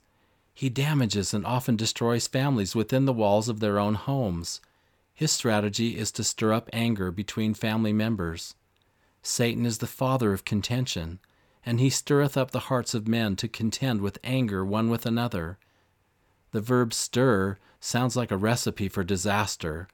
He damages and often destroys families within the walls of their own homes. His strategy is to stir up anger between family members. Satan is the father of contention. And he stirreth up the hearts of men to contend with anger one with another. The verb stir sounds like a recipe for disaster.